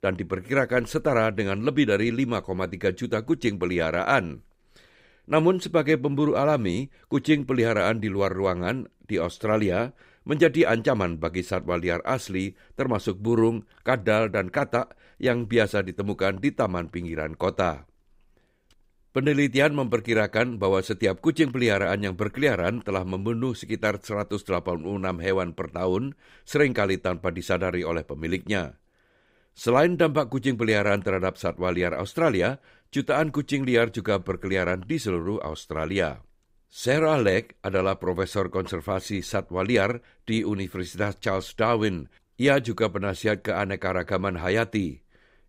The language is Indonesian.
dan diperkirakan setara dengan lebih dari 5,3 juta kucing peliharaan. Namun, sebagai pemburu alami, kucing peliharaan di luar ruangan di Australia menjadi ancaman bagi satwa liar asli termasuk burung, kadal, dan katak yang biasa ditemukan di taman pinggiran kota. Penelitian memperkirakan bahwa setiap kucing peliharaan yang berkeliaran telah membunuh sekitar 186 hewan per tahun, seringkali tanpa disadari oleh pemiliknya. Selain dampak kucing peliharaan terhadap satwa liar Australia, jutaan kucing liar juga berkeliaran di seluruh Australia. Sarah Lake adalah Profesor Konservasi Satwa Liar di Universitas Charles Darwin. Ia juga penasihat keanekaragaman hayati.